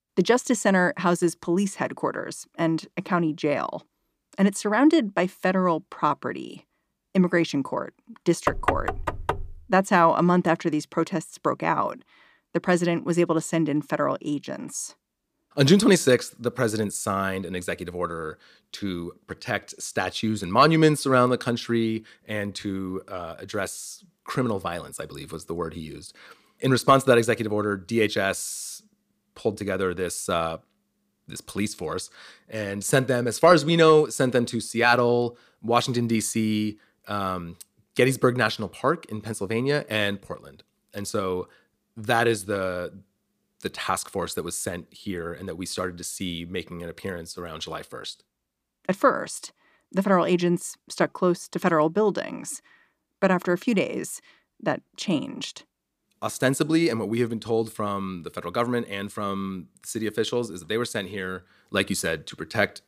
the Justice Center houses police headquarters and a county jail. And it's surrounded by federal property immigration court, district court. That's how, a month after these protests broke out, the president was able to send in federal agents on june twenty sixth the president signed an executive order to protect statues and monuments around the country and to uh, address criminal violence i believe was the word he used in response to that executive order DHS pulled together this uh, this police force and sent them as far as we know sent them to seattle washington d c um, Gettysburg National Park in Pennsylvania and portland and so that is the the task force that was sent here and that we started to see making an appearance around July 1st. At first, the federal agents stuck close to federal buildings. But after a few days, that changed. Ostensibly, and what we have been told from the federal government and from city officials is that they were sent here, like you said, to protect